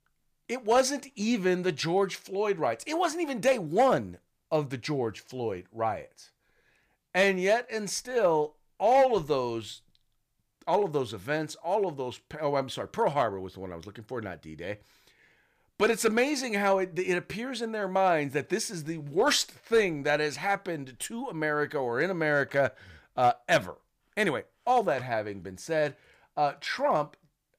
it, it it wasn't even the George Floyd riots it wasn't even day one of the George Floyd riots and yet and still, all of those all of those events all of those oh i'm sorry pearl harbor was the one i was looking for not d-day but it's amazing how it, it appears in their minds that this is the worst thing that has happened to america or in america uh, ever anyway all that having been said uh, trump